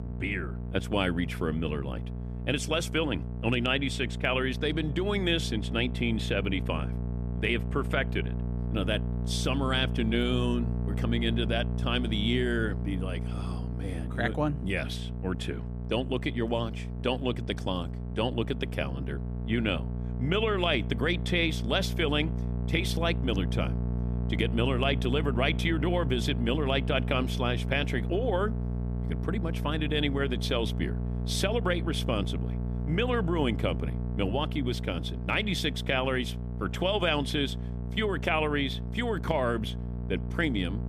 beer. That's why I reach for a Miller Light. and it's less filling—only 96 calories. They've been doing this since 1975. They have perfected it. You know that summer afternoon. We're coming into that time of the year. Be like, oh man, crack lo- one. Yes, or two. Don't look at your watch. Don't look at the clock. Don't look at the calendar. You know, Miller Light, the great taste, less filling. Tastes like Miller time. To get Miller Light delivered right to your door, visit slash patrick or. You can pretty much find it anywhere that sells beer. Celebrate responsibly. Miller Brewing Company, Milwaukee, Wisconsin. 96 calories per 12 ounces. Fewer calories, fewer carbs than premium